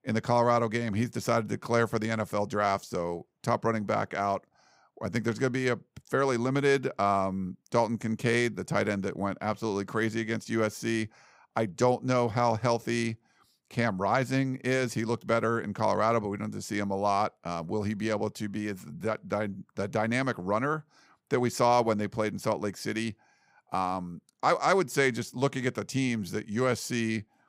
in the Colorado game. He's decided to declare for the NFL draft, so top running back out. I think there's going to be a fairly limited um, Dalton Kincaid, the tight end that went absolutely crazy against USC. I don't know how healthy Cam Rising is. He looked better in Colorado, but we don't to see him a lot. Uh, will he be able to be that, dy- that dynamic runner that we saw when they played in Salt Lake City? Um, I would say just looking at the teams that USC